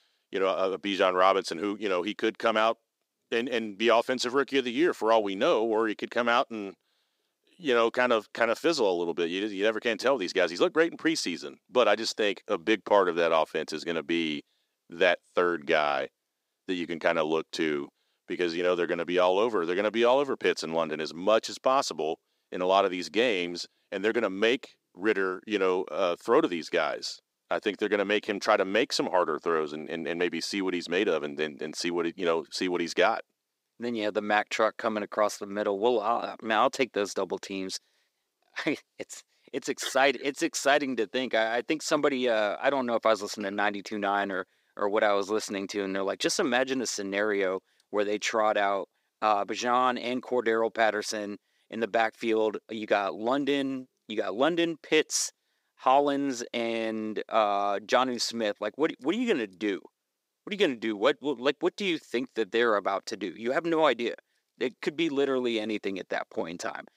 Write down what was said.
you know, a Bijan Robinson who you know he could come out and, and be offensive rookie of the year for all we know, or he could come out and you know kind of kind of fizzle a little bit you you never can tell these guys he's looked great in preseason but i just think a big part of that offense is going to be that third guy that you can kind of look to because you know they're going to be all over they're going to be all over pits in london as much as possible in a lot of these games and they're going to make ritter you know uh throw to these guys i think they're going to make him try to make some harder throws and and, and maybe see what he's made of and then and, and see what you know see what he's got then you have the Mack truck coming across the middle. Well, I'll, man, I'll take those double teams. It's it's exciting. It's exciting to think. I, I think somebody. Uh, I don't know if I was listening to ninety or or what I was listening to. And they're like, just imagine a scenario where they trot out uh, Bajan and Cordero Patterson in the backfield. You got London. You got London Pitts, Hollins, and uh, Johnny Smith. Like, what, what are you gonna do? What are you going to do? What, what like what do you think that they're about to do? You have no idea. It could be literally anything at that point in time.